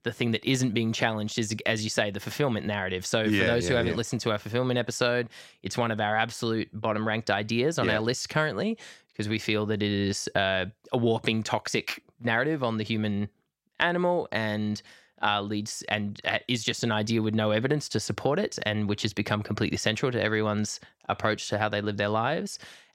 the thing that isn't being challenged is as you say the fulfillment narrative. So yeah, for those yeah, who yeah. haven't listened to our fulfillment episode, it's one of our absolute bottom ranked ideas on yeah. our list currently because we feel that it is uh, a warping toxic narrative on the human animal and uh, leads and uh, is just an idea with no evidence to support it. And which has become completely central to everyone's approach to how they live their lives.